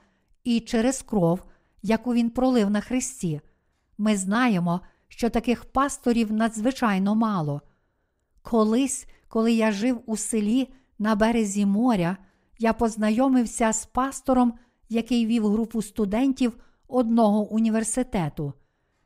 і через кров, яку він пролив на Христі. Ми знаємо. Що таких пасторів надзвичайно мало. Колись, коли я жив у селі на березі моря, я познайомився з пастором, який вів групу студентів одного університету.